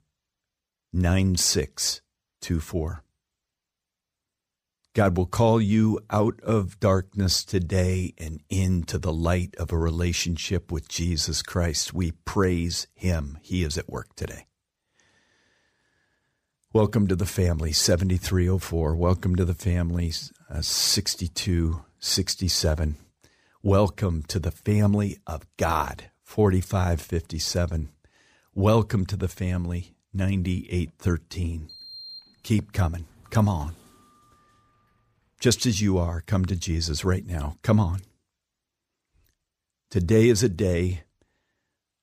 9624. God will call you out of darkness today and into the light of a relationship with Jesus Christ. We praise him. He is at work today. Welcome to the family, 7304. Welcome to the family, uh, 6267. Welcome to the family of God, 4557. Welcome to the family, 9813. Keep coming. Come on. Just as you are, come to Jesus right now. Come on. Today is a day